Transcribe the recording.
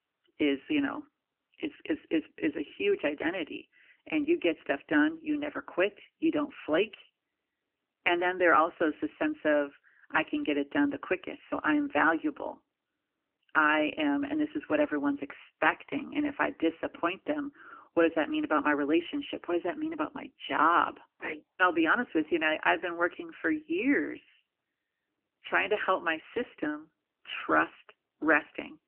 is you know is, is, is, is a huge identity and you get stuff done, you never quit, you don't flake. And then there also is the sense of I can get it done the quickest. So I'm valuable. I am and this is what everyone's expecting and if I disappoint them, what does that mean about my relationship? What does that mean about my job I, I'll be honest with you now, I've been working for years. Trying to help my system trust resting.